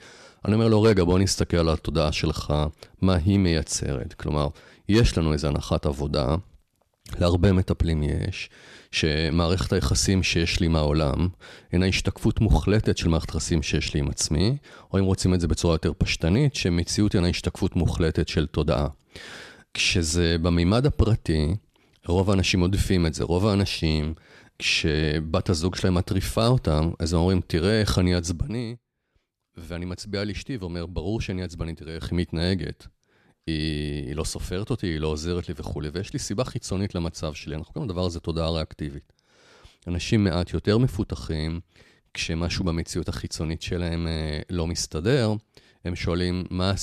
אני אומר לו, רגע, בוא נסתכל על התודעה שלך, מה היא מייצרת. כלומר, יש לנו איזו הנחת עבודה, להרבה מטפלים יש, שמערכת היחסים שיש לי עם העולם, אינה השתקפות מוחלטת של מערכת היחסים שיש לי עם עצמי, או אם רוצים את זה בצורה יותר פשטנית, שמציאות אינה השתקפות מוחלטת של תודעה. כשזה במימד הפרטי, רוב האנשים עודפים את זה. רוב האנשים, כשבת הזוג שלהם מטריפה אותם, אז הם אומרים, תראה איך אני עצבני. ואני מצביע על אשתי ואומר, ברור שאני עצבנית, איך היא מתנהגת. היא... היא לא סופרת אותי, היא לא עוזרת לי וכולי. ויש לי סיבה חיצונית למצב שלי, אנחנו קוראים לדבר הזה תודעה ריאקטיבית. אנשים מעט יותר מפותחים, כשמשהו במציאות החיצונית שלהם אה, לא מסתדר, הם שואלים מה